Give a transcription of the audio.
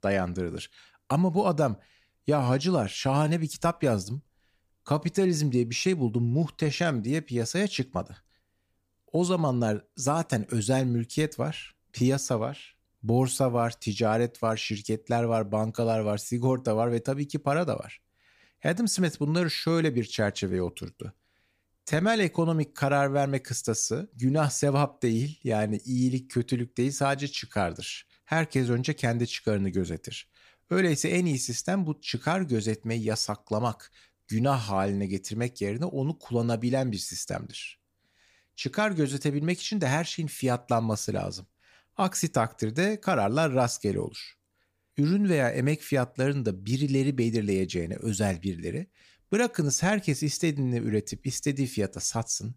dayandırılır. Ama bu adam ya hacılar şahane bir kitap yazdım. Kapitalizm diye bir şey buldum, muhteşem diye piyasaya çıkmadı o zamanlar zaten özel mülkiyet var, piyasa var, borsa var, ticaret var, şirketler var, bankalar var, sigorta var ve tabii ki para da var. Adam Smith bunları şöyle bir çerçeveye oturdu. Temel ekonomik karar verme kıstası günah sevap değil yani iyilik kötülük değil sadece çıkardır. Herkes önce kendi çıkarını gözetir. Öyleyse en iyi sistem bu çıkar gözetmeyi yasaklamak, günah haline getirmek yerine onu kullanabilen bir sistemdir çıkar gözetebilmek için de her şeyin fiyatlanması lazım. Aksi takdirde kararlar rastgele olur. Ürün veya emek fiyatlarını da birileri belirleyeceğine özel birileri, bırakınız herkes istediğini üretip istediği fiyata satsın,